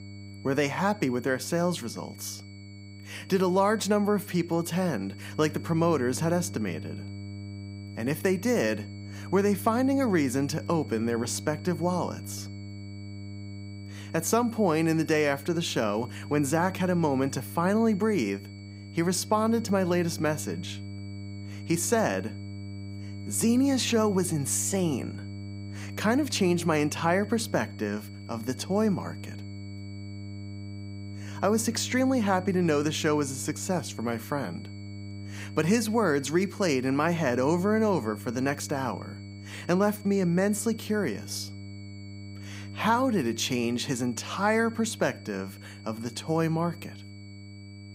Were they happy with their sales results? Did a large number of people attend, like the promoters had estimated? And if they did, were they finding a reason to open their respective wallets? At some point in the day after the show, when Zach had a moment to finally breathe, he responded to my latest message. He said, Xenia's show was insane, kind of changed my entire perspective of the toy market. I was extremely happy to know the show was a success for my friend. But his words replayed in my head over and over for the next hour and left me immensely curious. How did it change his entire perspective of the toy market?